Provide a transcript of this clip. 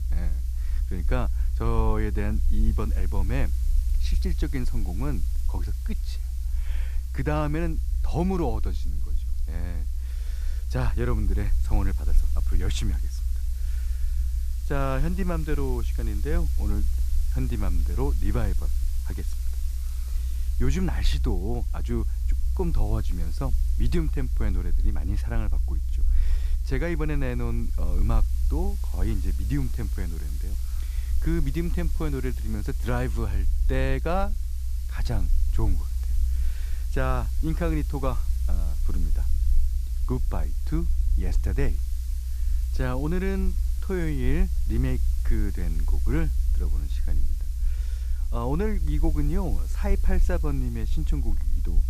예. 그러니까 저에 대한 이번 앨범의 실질적인 성공은 거기서 끝이에요. 그 다음에는 덤으로 얻어지는 거죠. 예. 자, 여러분들의 성원을 받아서 앞으로 열심히 하겠습니다. 자, 현디맘대로 시간인데요. 오늘 현디맘대로 리바이벌 하겠습니다. 요즘 날씨도 아주 조금 더워지면서 미디움 템포의 노래들이 많이 사랑을 받고 있죠. 제가 이번에 내놓은 어, 음악. 또 거의 이제 미디움 템포의 노래인데요. 그 미디움 템포의 노래를 들으면서 드라이브할 때가 가장 좋은 것 같아요. 자, 인카그니토가 부릅니다. Goodbye to Yesterday 자, 오늘은 토요일 리메이크 된 곡을 들어보는 시간입니다. 오늘 이 곡은요, 4284번님의 신청곡이기도